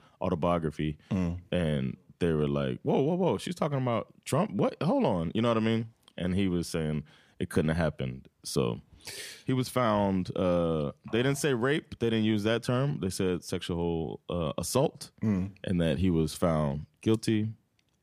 autobiography, mm. and they were like, whoa, whoa, whoa! She's talking about Trump. What? Hold on. You know what I mean? And he was saying. It couldn't have happened. So he was found. uh They didn't say rape. They didn't use that term. They said sexual uh, assault, mm. and that he was found guilty,